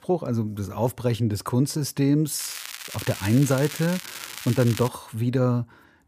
Also das Aufbrechen des Kunstsystems auf der einen Seite und dann doch wieder